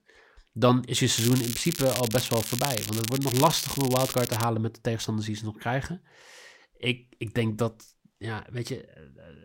dan is je seizoen in principe al best wel voorbij. Want het wordt nog lastig om een wildcard te halen. met de tegenstanders die ze nog krijgen. Ik, ik denk dat ja weet je